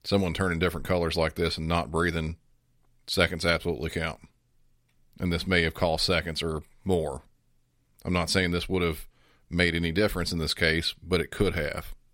Someone turning different colors like this and not breathing, seconds absolutely count. And this may have cost seconds or more. I'm not saying this would have made any difference in this case, but it could have.